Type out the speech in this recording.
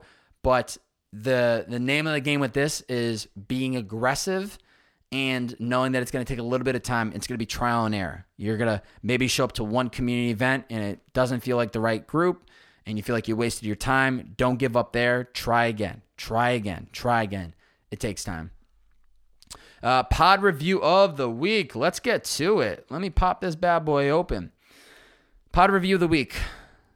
But the the name of the game with this is being aggressive and knowing that it's going to take a little bit of time it's going to be trial and error you're going to maybe show up to one community event and it doesn't feel like the right group and you feel like you wasted your time don't give up there try again try again try again it takes time uh, pod review of the week let's get to it let me pop this bad boy open pod review of the week